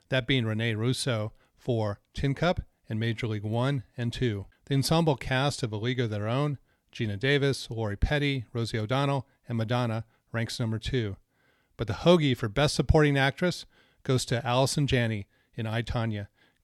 that being Renee Russo, for Tin Cup and Major League One and Two. The ensemble cast of a league of their own, Gina Davis, Laurie Petty, Rosie O'Donnell, and Madonna ranks number two. But the Hoagie for Best Supporting Actress Goes to Allison Janney in *I, Tonya.